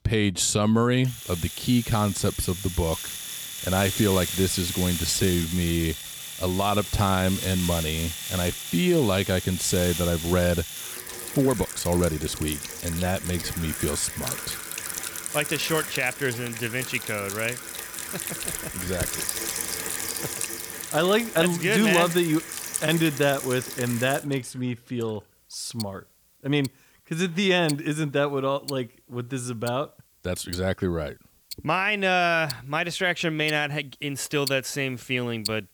page summary of the key concepts of the book, and I feel like this is going to save me a lot of time and money. And I feel like I can say that I've read four books already this week, and that makes me feel smart. Like the short chapters in Da Vinci Code, right? exactly. I like. That's I good, do man. love that you ended that with and that makes me feel smart i mean because at the end isn't that what all like what this is about that's exactly right mine uh my distraction may not have instill instilled that same feeling but